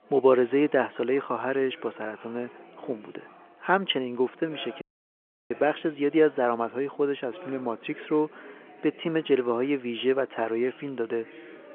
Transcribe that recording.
مبارزه ده ساله خواهرش با سرطان خون بوده. همچنین گفته میشه که بخش زیادی از درآمدهای خودش از فیلم ماتریکس رو به تیم جلوه های ویژه و طراحی فیلم داده